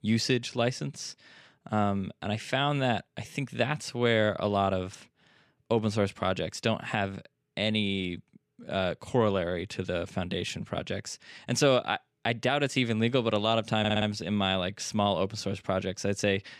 usage license um, and I found that I think that's where a lot of open source projects don't have any uh, corollary to the foundation projects and so I I doubt it's even legal, but a lot of times in my like small open source projects, I'd say